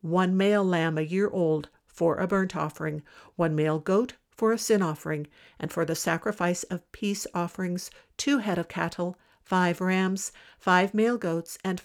one male lamb a year old, for a burnt offering, one male goat, for a sin offering and for the sacrifice of peace offerings two head of cattle five rams five male goats and